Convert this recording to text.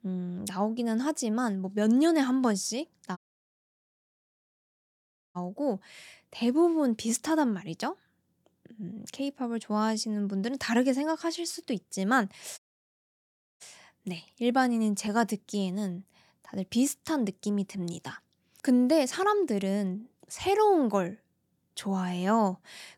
나오기는 하지만 뭐몇 년에 한 번씩 나오고 대부분 비슷하단 말이죠. 음, 케이팝을 좋아하시는 분들은 다르게 생각하실 수도 있지만 네, 일반인인 제가 듣기에는 다들 비슷한 느낌이 듭니다. 근데 사람들은 새로운 걸 좋아해요.